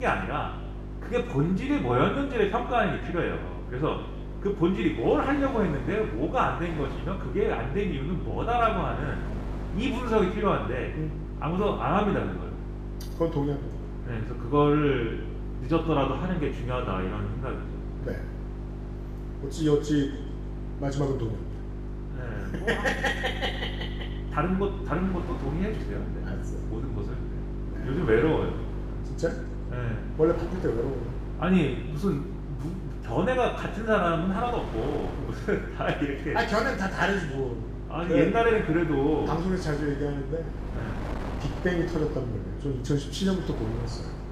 아니라 그게 본질이 뭐였는지를 평가하는 게 필요해요. 그래서 그 본질이 뭘 하려고 했는데 뭐가 안된 것이며 그게 안된 이유는 뭐다라고 하는 응. 이 분석이 필요한데 아무도 응. 네. 안 합니다. 그거를. 그건 동의합니다. 네. 그래서 그거를 늦었더라도 하는 게 중요하다 이런 생각이죠. 네. 네. 어찌 어찌 마지막은 동의합니다. 네. 뭐한 번. 다른 것, 다른 것도 동의해주세요. 네. 알았어요. 모든 것을, 네. 네. 요즘 외로워요. 진짜? 예. 네. 원래 바쁠 때 외로워요. 아니, 무슨, 누, 견해가 같은 사람은 하나도 없고, 응. 무슨, 다 이렇게. 아 견해는 다 다르지, 뭐. 아니, 네. 옛날에는 그래도. 방송에서 자주 얘기하는데. 예. 네. 빅뱅이 터졌단 말이에요. 전 2017년부터 고민했어요.